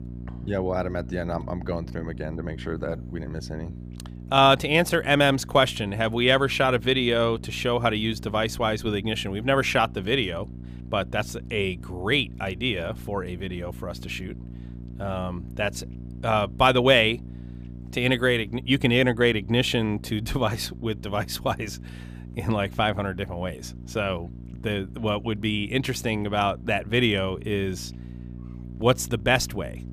Yeah we'll add them at the end. I'm I'm going through them again to make sure that we didn't miss any uh, to answer mm's question have we ever shot a video to show how to use device wise with ignition we've never shot the video but that's a great idea for a video for us to shoot um, that's uh, by the way to integrate you can integrate ignition to device with device wise in like 500 different ways so the what would be interesting about that video is what's the best way